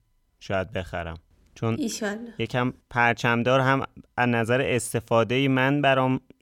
شاید بخرم چون ایشوال. یکم پرچمدار هم از نظر استفاده من برام